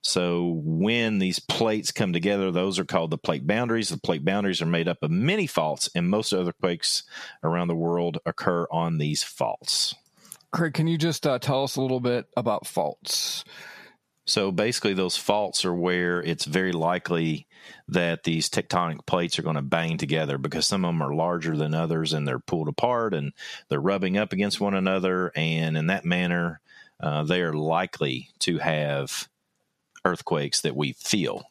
So when these plates come together, those are called the plate boundaries. The plate boundaries are made up of many faults, and most earthquakes around the world occur on these faults. Craig, can you just uh, tell us a little bit about faults? So, basically, those faults are where it's very likely that these tectonic plates are going to bang together because some of them are larger than others and they're pulled apart and they're rubbing up against one another. And in that manner, uh, they are likely to have earthquakes that we feel.